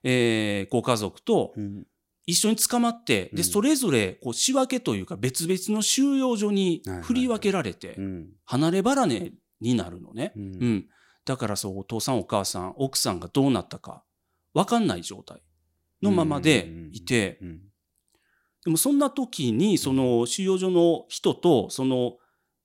えー、ご家族と一緒に捕まって、うん、で、それぞれこう仕分けというか別々の収容所に振り分けられて、離れ離れになるのね。だからそう、お父さんお母さん奥さんがどうなったか分かんない状態のままでいて、でもそんな時にその収容所の人とその